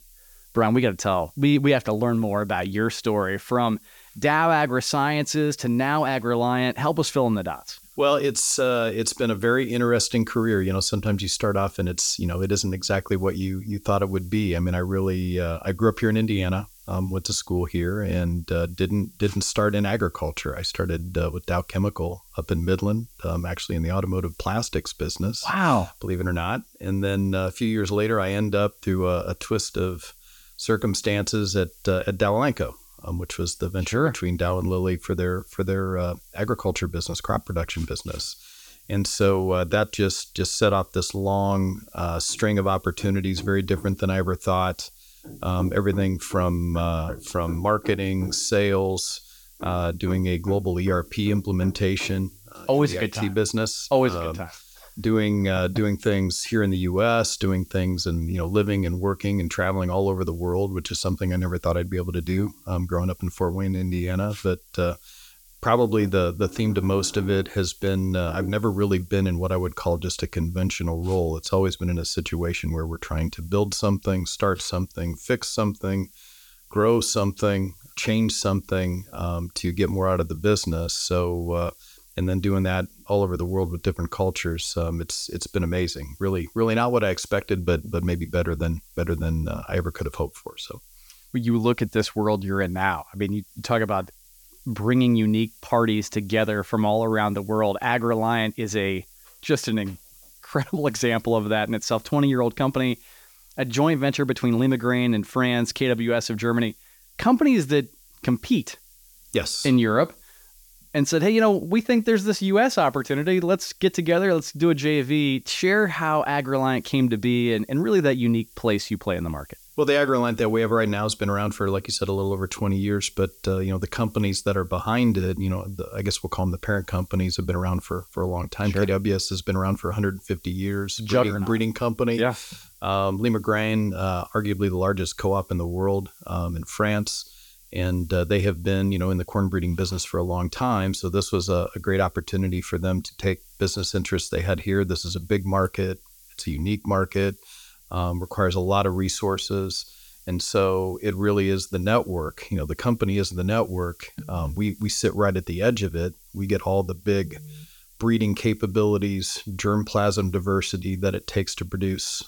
Brian, we got to tell we we have to learn more about your story from Dow Sciences to now AgriLiant. Help us fill in the dots. Well, it's uh it's been a very interesting career. You know, sometimes you start off and it's you know it isn't exactly what you you thought it would be. I mean, I really uh, I grew up here in Indiana, um, went to school here, and uh, didn't didn't start in agriculture. I started uh, with Dow Chemical up in Midland, um, actually in the automotive plastics business. Wow, believe it or not. And then a few years later, I end up through a, a twist of Circumstances at uh, at Dow Elanco, um, which was the venture sure. between Dow and Lilly for their for their uh, agriculture business, crop production business, and so uh, that just just set off this long uh, string of opportunities, very different than I ever thought. Um, everything from uh, from marketing, sales, uh, doing a global ERP implementation, uh, always a good IT time. business, always um, a good time. Doing uh, doing things here in the U.S., doing things and you know living and working and traveling all over the world, which is something I never thought I'd be able to do. Um, growing up in Fort Wayne, Indiana, but uh, probably the the theme to most of it has been uh, I've never really been in what I would call just a conventional role. It's always been in a situation where we're trying to build something, start something, fix something, grow something, change something um, to get more out of the business. So. Uh, and then doing that all over the world with different cultures, um, it's it's been amazing. Really, really not what I expected, but but maybe better than better than uh, I ever could have hoped for. So, when you look at this world you're in now. I mean, you talk about bringing unique parties together from all around the world. AgriLiant is a just an incredible example of that in itself. Twenty year old company, a joint venture between Grain and France, KWS of Germany, companies that compete, yes, in Europe. And said, hey, you know, we think there's this US opportunity. Let's get together, let's do a JV. Share how AgriLiant came to be and, and really that unique place you play in the market. Well, the AgriLiant that we have right now has been around for, like you said, a little over 20 years. But, uh, you know, the companies that are behind it, you know, the, I guess we'll call them the parent companies, have been around for, for a long time. JWS sure. has been around for 150 years, on. and Breeding Company. Yeah. Um, Lima Grain, uh, arguably the largest co op in the world um, in France. And uh, they have been you know, in the corn breeding business for a long time. So, this was a, a great opportunity for them to take business interests they had here. This is a big market, it's a unique market, um, requires a lot of resources. And so, it really is the network. You know, The company is the network. Um, mm-hmm. we, we sit right at the edge of it. We get all the big mm-hmm. breeding capabilities, germplasm diversity that it takes to produce